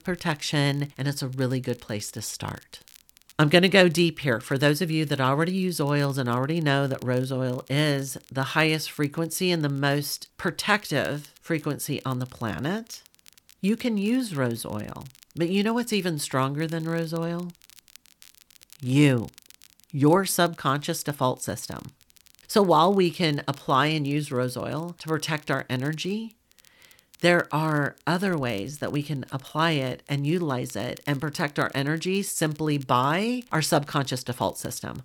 protection and it's a really good place to start. I'm going to go deep here. For those of you that already use oils and already know that rose oil is the highest frequency and the most protective frequency on the planet, you can use rose oil. But you know what's even stronger than rose oil? You, your subconscious default system. So while we can apply and use rose oil to protect our energy, there are other ways that we can apply it and utilize it and protect our energy simply by our subconscious default system.